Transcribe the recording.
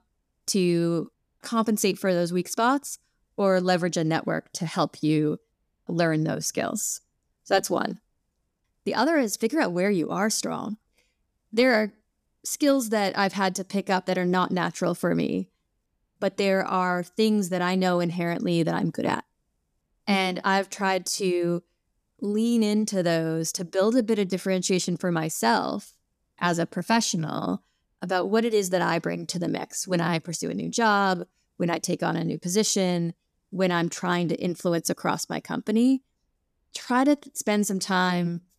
to compensate for those weak spots or leverage a network to help you, Learn those skills. So that's one. The other is figure out where you are strong. There are skills that I've had to pick up that are not natural for me, but there are things that I know inherently that I'm good at. And I've tried to lean into those to build a bit of differentiation for myself as a professional about what it is that I bring to the mix when I pursue a new job, when I take on a new position. When I'm trying to influence across my company, try to th- spend some time